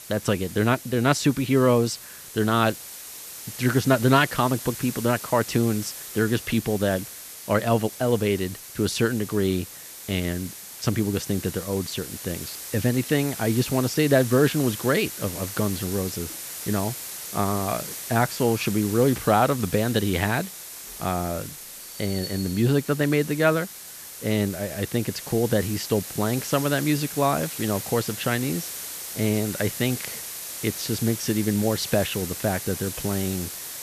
that's like it they're not they're not superheroes. they're not're they're not they're not comic book people, they're not cartoons. They're just people that are elevated to a certain degree and some people just think that they're owed certain things. If anything, I just want to say that version was great of, of Guns and Roses, you know. Uh, Axel should be really proud of the band that he had uh, and, and the music that they made together. And I, I think it's cool that he's still playing some of that music live, you know, of course, of Chinese. And I think it just makes it even more special the fact that they're playing,